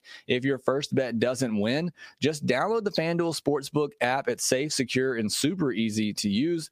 If your first bet doesn't win, just download the FanDuel Sportsbook app. It's safe, secure, and super easy to use.